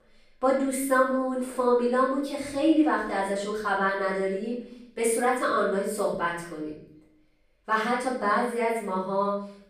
با دوستامون، فامیلامون که خیلی وقت ازشون خبر نداریم به صورت آنلاین صحبت کنیم. و حتی بعضی از ماها